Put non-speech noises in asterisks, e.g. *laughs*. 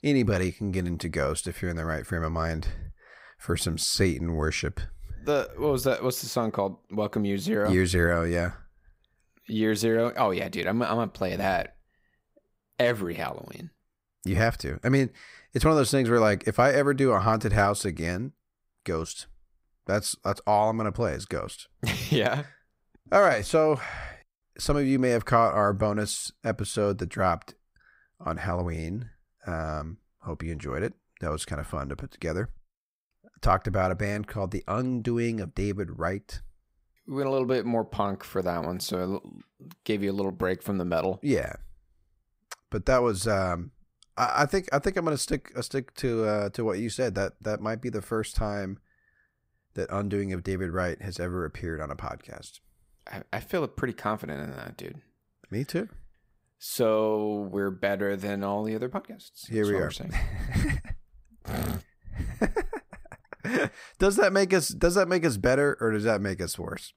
anybody can get into Ghost if you're in the right frame of mind for some Satan worship. The what was that? What's the song called? Welcome Year Zero? Year Zero, yeah. Year Zero? Oh yeah, dude. I'm I'm gonna play that every Halloween. You have to I mean it's one of those things where like, if I ever do a haunted house again, ghost that's that's all I'm gonna play is ghost, *laughs* yeah, all right, so some of you may have caught our bonus episode that dropped on Halloween, um, hope you enjoyed it. that was kind of fun to put together. I talked about a band called the Undoing of David Wright. We went a little bit more punk for that one, so it gave you a little break from the metal, yeah, but that was um. I think I think I'm going to stick stick to uh, to what you said. That that might be the first time that undoing of David Wright has ever appeared on a podcast. I, I feel pretty confident in that, dude. Me too. So we're better than all the other podcasts. Here we what are. Saying. *laughs* *laughs* does that make us Does that make us better or does that make us worse?